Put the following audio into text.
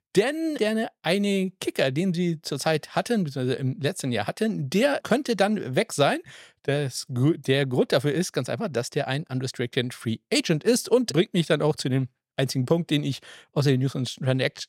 denn der eine Kicker, den sie zurzeit hatten bzw. Im letzten Jahr hatten, der könnte dann weg sein. Das, der Grund dafür ist ganz einfach, dass der ein unrestricted free agent ist und bringt mich dann auch zu dem einzigen Punkt, den ich außer den News und